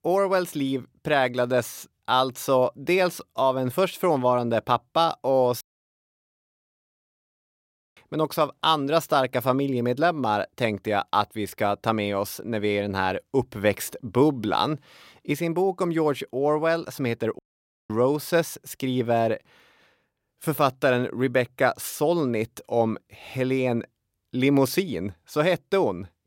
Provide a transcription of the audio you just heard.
Orwells liv präglades Alltså, dels av en först frånvarande pappa och sen Men också av andra starka familjemedlemmar tänkte jag att vi ska ta med oss när vi är i den här uppväxtbubblan. I sin bok om George Orwell, som heter Roses, skriver författaren Rebecca Solnit om Helen Limousine, så hette hon,